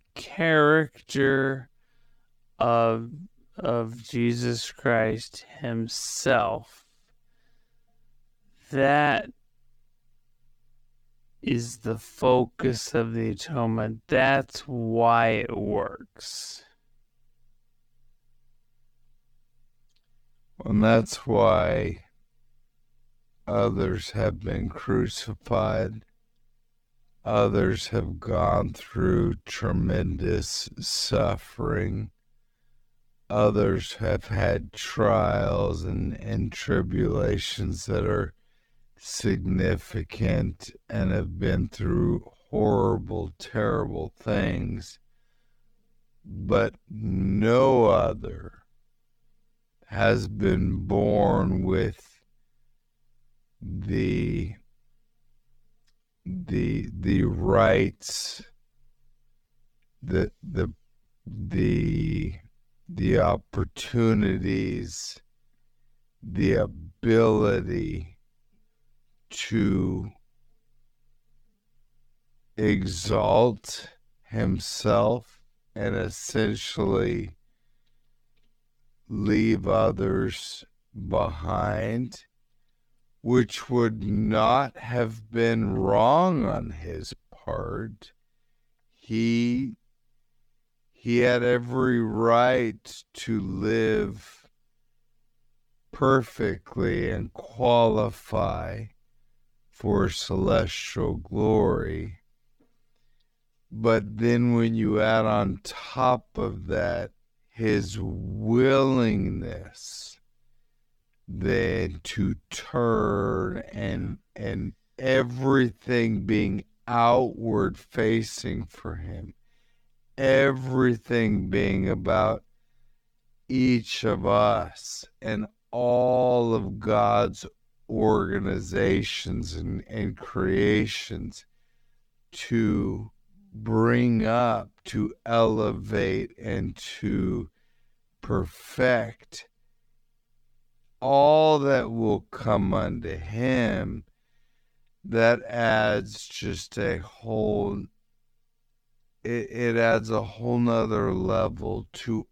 character of of Jesus Christ himself that is the focus of the atonement that's why it works and that's why others have been crucified others have gone through tremendous suffering others have had trials and, and tribulations that are significant and have been through horrible terrible things but no other has been born with the the the rights the the the, the opportunities the ability to exalt himself and essentially leave others behind which would not have been wrong on his part he he had every right to live perfectly and qualify for celestial glory but then when you add on top of that his willingness then to turn and and everything being outward facing for him everything being about each of us and all of god's organizations and, and creations to bring up to elevate and to perfect all that will come unto him that adds just a whole it, it adds a whole nother level to